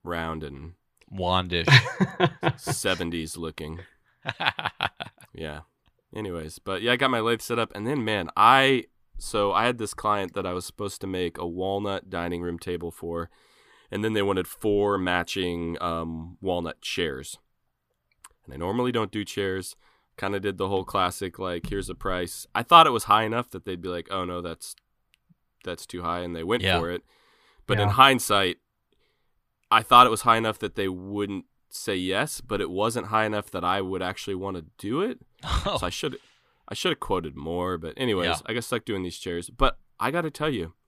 round and Wandish 70s looking, yeah, anyways. But yeah, I got my lathe set up, and then man, I so I had this client that I was supposed to make a walnut dining room table for, and then they wanted four matching um walnut chairs. And I normally don't do chairs, kind of did the whole classic, like, here's a price. I thought it was high enough that they'd be like, oh no, that's that's too high, and they went yeah. for it, but yeah. in hindsight. I thought it was high enough that they wouldn't say yes, but it wasn't high enough that I would actually want to do it. Oh. So I should, I should have quoted more. But anyways, yeah. I got stuck doing these chairs. But I got to tell you,